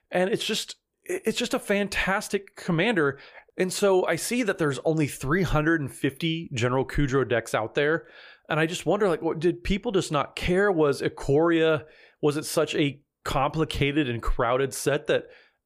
and it's just it's just a fantastic commander. And so I see that there's only 350 General Kudro decks out there. And I just wonder, like, what did people just not care? Was Ikoria, was it such a complicated and crowded set that